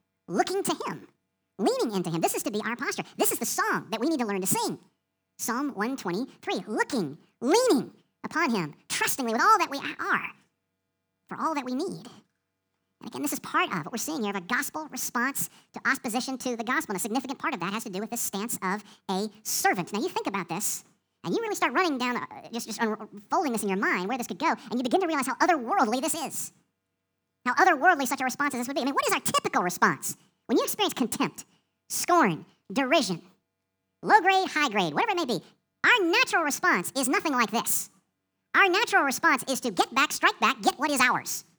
looking to Him. Leaning into Him. This is to be our posture. This is the song that we need to learn to sing. Psalm 123. Looking, leaning upon Him, trustingly with all that we are, for all that we need. And again, this is part of what we're seeing here of a gospel response to opposition to the gospel. And a significant part of that has to do with this stance of a servant. now you think about this and you really start running down uh, just, just unfolding this in your mind where this could go and you begin to realize how otherworldly this is. how otherworldly such a response as this would be. i mean what is our typical response when you experience contempt, scorn, derision, low grade, high grade, whatever it may be, our natural response is nothing like this. Our natural response is to get back, strike back, get what is ours.